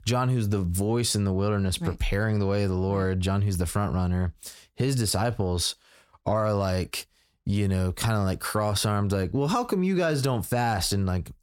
John who's the voice in the wilderness preparing right. the way of the Lord, John who's the front runner his disciples are like you know kind of like cross arms like well how come you guys don't fast and like